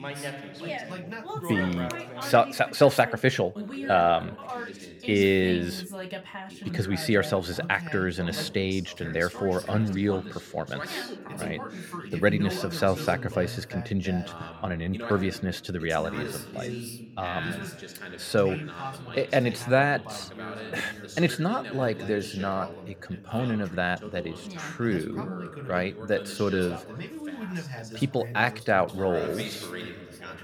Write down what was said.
be so, so, self sacrificial um, is because we see ourselves as actors in a staged and therefore unreal performance, right? The readiness of self sacrifice is contingent on an imperviousness to the realities of life um so and it's that and it's not like there's not a component of that that is true right that sort of people act out roles